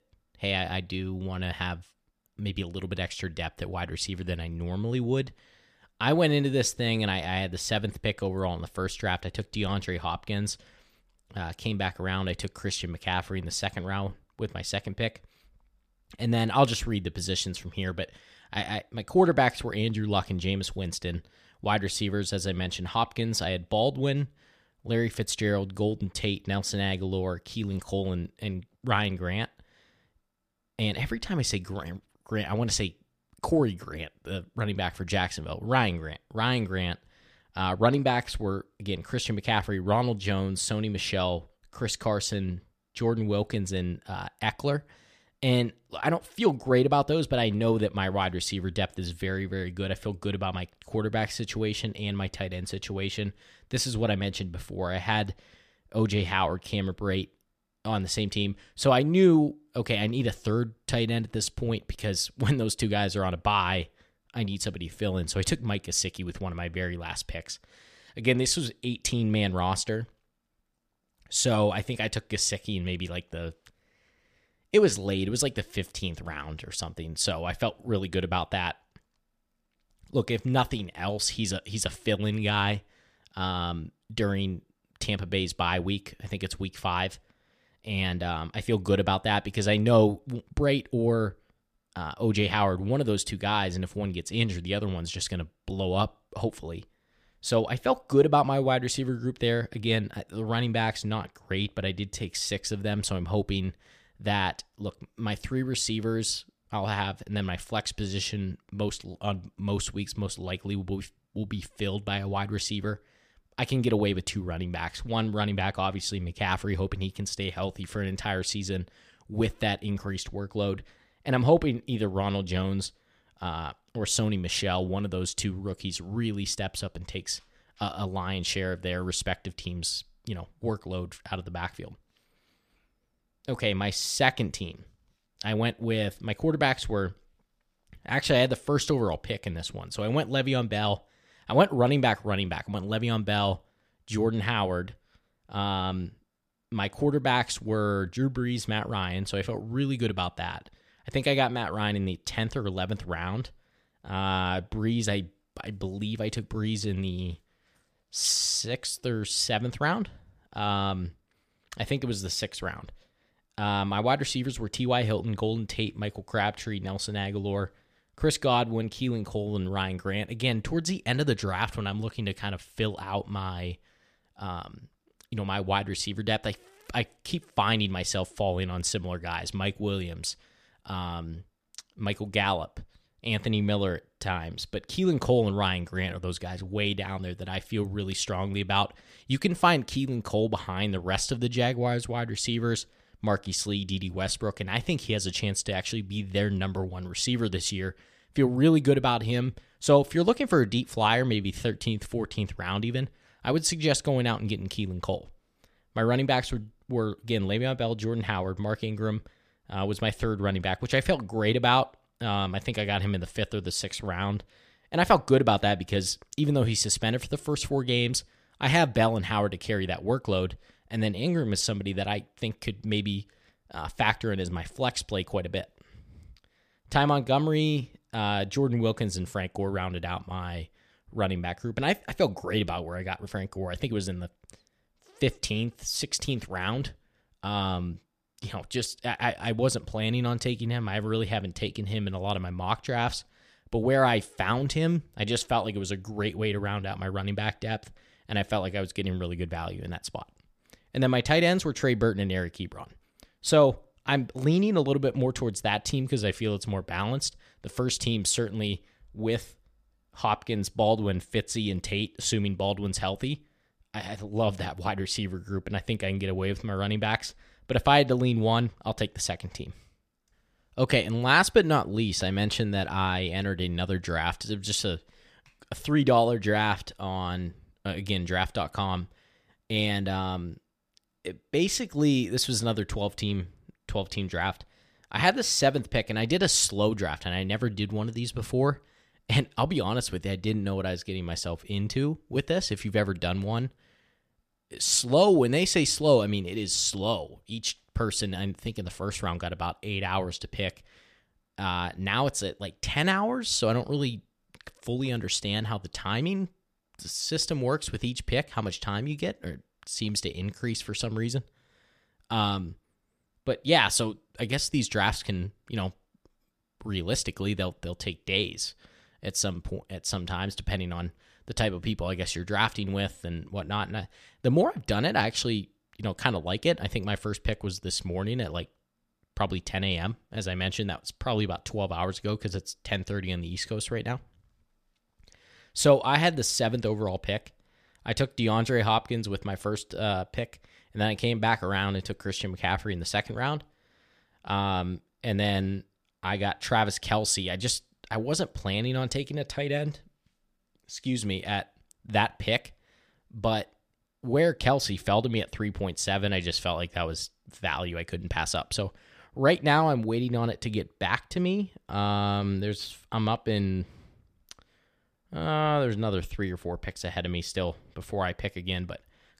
hey i, I do want to have maybe a little bit extra depth at wide receiver than i normally would I went into this thing, and I, I had the seventh pick overall in the first draft. I took DeAndre Hopkins, uh, came back around. I took Christian McCaffrey in the second round with my second pick. And then I'll just read the positions from here. But I, I my quarterbacks were Andrew Luck and Jameis Winston. Wide receivers, as I mentioned, Hopkins. I had Baldwin, Larry Fitzgerald, Golden Tate, Nelson Aguilar, Keelan Cole, and, and Ryan Grant. And every time I say Grant, Grant I want to say... Corey Grant, the running back for Jacksonville. Ryan Grant. Ryan Grant. Uh, running backs were again Christian McCaffrey, Ronald Jones, Sony Michelle, Chris Carson, Jordan Wilkins, and uh, Eckler. And I don't feel great about those, but I know that my wide receiver depth is very, very good. I feel good about my quarterback situation and my tight end situation. This is what I mentioned before. I had OJ Howard, Cameron break. On the same team, so I knew okay, I need a third tight end at this point because when those two guys are on a bye, I need somebody to fill in. So I took Mike Gesicki with one of my very last picks. Again, this was eighteen man roster, so I think I took Gesicki and maybe like the. It was late. It was like the fifteenth round or something. So I felt really good about that. Look, if nothing else, he's a he's a fill in guy um, during Tampa Bay's bye week. I think it's week five and um, i feel good about that because i know bright or uh, oj howard one of those two guys and if one gets injured the other one's just going to blow up hopefully so i felt good about my wide receiver group there again I, the running backs not great but i did take six of them so i'm hoping that look my three receivers i'll have and then my flex position most on most weeks most likely will be filled by a wide receiver I can get away with two running backs. One running back, obviously McCaffrey, hoping he can stay healthy for an entire season with that increased workload. And I'm hoping either Ronald Jones uh, or Sony Michelle, one of those two rookies, really steps up and takes a, a lion's share of their respective teams' you know workload out of the backfield. Okay, my second team, I went with my quarterbacks were actually I had the first overall pick in this one, so I went Le'Veon Bell. I went running back, running back. I went Le'Veon Bell, Jordan Howard. Um, my quarterbacks were Drew Brees, Matt Ryan. So I felt really good about that. I think I got Matt Ryan in the tenth or eleventh round. Uh, Brees, I I believe I took Brees in the sixth or seventh round. Um, I think it was the sixth round. Uh, my wide receivers were T.Y. Hilton, Golden Tate, Michael Crabtree, Nelson Aguilar chris godwin keelan cole and ryan grant again towards the end of the draft when i'm looking to kind of fill out my um, you know my wide receiver depth I, I keep finding myself falling on similar guys mike williams um, michael gallup anthony miller at times but keelan cole and ryan grant are those guys way down there that i feel really strongly about you can find keelan cole behind the rest of the jaguars wide receivers Marky Slee, D.D. Westbrook, and I think he has a chance to actually be their number one receiver this year. Feel really good about him. So, if you're looking for a deep flyer, maybe 13th, 14th round, even, I would suggest going out and getting Keelan Cole. My running backs were, were again, Lamion Bell, Jordan Howard, Mark Ingram uh, was my third running back, which I felt great about. Um, I think I got him in the fifth or the sixth round. And I felt good about that because even though he's suspended for the first four games, I have Bell and Howard to carry that workload. And then Ingram is somebody that I think could maybe uh, factor in as my flex play quite a bit. Ty Montgomery, uh, Jordan Wilkins, and Frank Gore rounded out my running back group. And I I felt great about where I got with Frank Gore. I think it was in the 15th, 16th round. Um, You know, just I, I wasn't planning on taking him. I really haven't taken him in a lot of my mock drafts. But where I found him, I just felt like it was a great way to round out my running back depth. And I felt like I was getting really good value in that spot. And then my tight ends were Trey Burton and Eric Ebron. So I'm leaning a little bit more towards that team because I feel it's more balanced. The first team, certainly with Hopkins, Baldwin, Fitzy, and Tate, assuming Baldwin's healthy, I love that wide receiver group. And I think I can get away with my running backs. But if I had to lean one, I'll take the second team. Okay. And last but not least, I mentioned that I entered another draft. It was just a, a $3 draft on, again, draft.com. And, um, it basically, this was another twelve-team, twelve-team draft. I had the seventh pick, and I did a slow draft, and I never did one of these before. And I'll be honest with you, I didn't know what I was getting myself into with this. If you've ever done one, slow. When they say slow, I mean it is slow. Each person, I think in the first round, got about eight hours to pick. Uh, now it's at like ten hours, so I don't really fully understand how the timing the system works with each pick, how much time you get, or seems to increase for some reason um but yeah so I guess these drafts can you know realistically they'll they'll take days at some point at some times depending on the type of people I guess you're drafting with and whatnot and I, the more I've done it I actually you know kind of like it I think my first pick was this morning at like probably 10 a.m as I mentioned that was probably about 12 hours ago because it's 10 30 on the east coast right now so I had the seventh overall pick I took DeAndre Hopkins with my first uh, pick, and then I came back around and took Christian McCaffrey in the second round, um, and then I got Travis Kelsey. I just I wasn't planning on taking a tight end, excuse me, at that pick, but where Kelsey fell to me at three point seven, I just felt like that was value I couldn't pass up. So right now I'm waiting on it to get back to me. Um, there's I'm up in. Uh, there's another three or four picks ahead of me still before I pick again. But